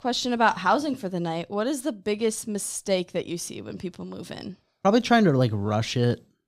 about housing for the night what is the biggest mistake that you see when people move in probably trying to like rush it